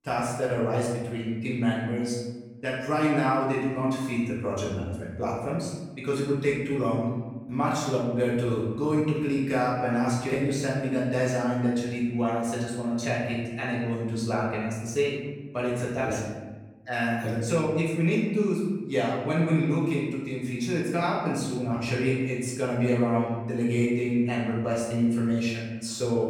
tasks that arise between team members that right now they do not fit the project yeah. management platforms because it would take too long, much longer to go into ClickUp and ask you, can you send me that design that you did once? I just want to check it. And I go into Slack and ask the same, but it's a task. Yeah. And so, if we need to, yeah, when we look into team features, it's going to happen soon, actually. It's going to be around delegating and requesting information. So,